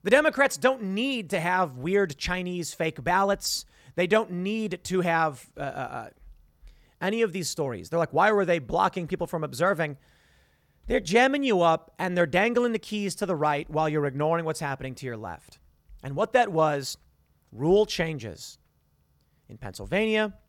the Democrats don't need to have weird Chinese fake ballots. They don't need to have uh, uh, uh, any of these stories. They're like, why were they blocking people from observing? They're jamming you up and they're dangling the keys to the right while you're ignoring what's happening to your left. And what that was rule changes in Pennsylvania,